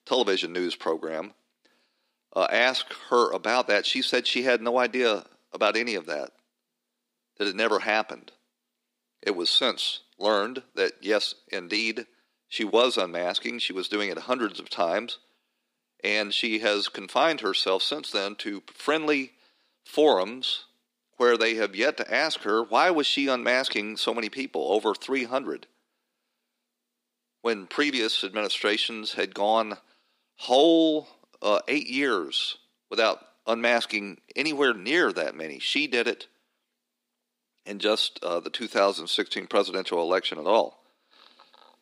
television news program. Uh, asked her about that she said she had no idea about any of that that it never happened it was since learned that yes indeed she was unmasking she was doing it hundreds of times and she has confined herself since then to friendly forums where they have yet to ask her why was she unmasking so many people over 300 when previous administrations had gone whole uh, eight years without unmasking anywhere near that many. She did it in just uh, the 2016 presidential election at all.